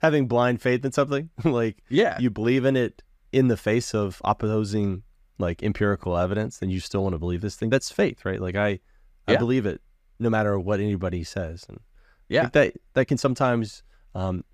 having blind faith in something. like, yeah. you believe in it in the face of opposing, like, empirical evidence, then you still want to believe this thing. That's faith, right? Like, I, yeah. I believe it, no matter what anybody says. And yeah, like that that can sometimes um,